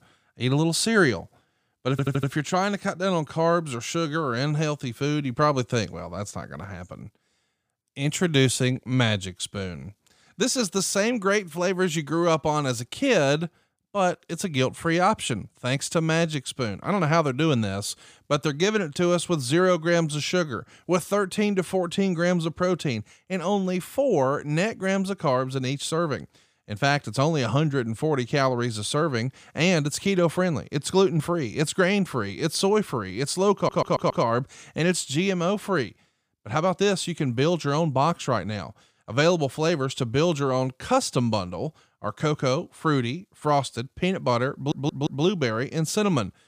Eat a little cereal. But if you're trying to cut down on carbs or sugar or unhealthy food, you probably think, well, that's not going to happen. Introducing Magic Spoon. This is the same great flavors you grew up on as a kid, but it's a guilt free option thanks to Magic Spoon. I don't know how they're doing this, but they're giving it to us with zero grams of sugar, with 13 to 14 grams of protein, and only four net grams of carbs in each serving. In fact, it's only 140 calories a serving, and it's keto friendly. It's gluten free, it's grain free, it's soy free, it's low carb, and it's GMO free. But how about this? You can build your own box right now. Available flavors to build your own custom bundle are cocoa, fruity, frosted, peanut butter, blueberry, and cinnamon.